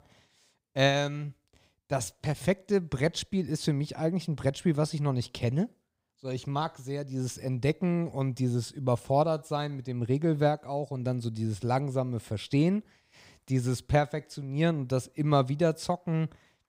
Das perfekte Brettspiel ist für mich eigentlich ein Brettspiel, was ich noch nicht kenne. So, ich mag sehr dieses Entdecken und dieses überfordert sein mit dem Regelwerk auch und dann so dieses langsame Verstehen dieses Perfektionieren und das immer wieder zocken